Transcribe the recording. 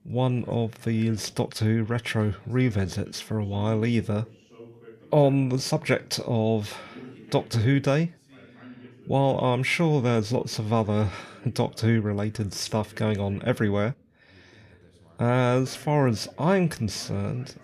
one of these Doctor Who retro revisits for a while either. On the subject of Doctor Who Day, while I'm sure there's lots of other Doctor Who related stuff going on everywhere, as far as I'm concerned,